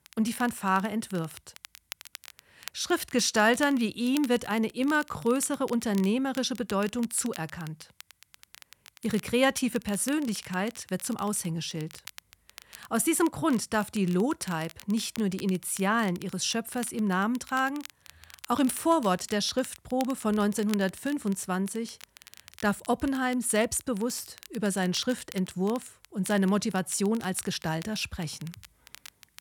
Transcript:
und die Fanfare entwirft. Schriftgestaltern wie ihm wird eine immer größere unternehmerische Bedeutung zuerkannt. Ihre kreative Persönlichkeit wird zum Aushängeschild. Aus diesem Grund darf die Low-Type nicht nur die Initialen ihres Schöpfers im Namen tragen, auch im Vorwort der Schriftprobe von 1925. Darf Oppenheim selbstbewusst über seinen Schriftentwurf und seine Motivation als Gestalter sprechen?